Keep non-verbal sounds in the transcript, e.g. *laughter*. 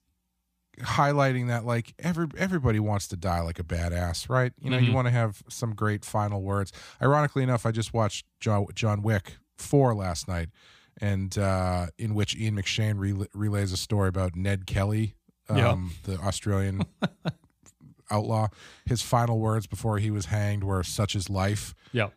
highlighting that like every everybody wants to die like a badass, right? You know, mm-hmm. you want to have some great final words. Ironically enough, I just watched John Wick four last night, and uh, in which Ian McShane relays a story about Ned Kelly, um, yeah. the Australian. *laughs* outlaw his final words before he was hanged were such as life yeah